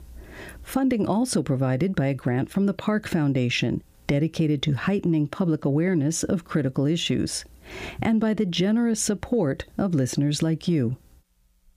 Funding also provided by a grant from the Park Foundation, dedicated to heightening public awareness of critical issues, and by the generous support of listeners like you.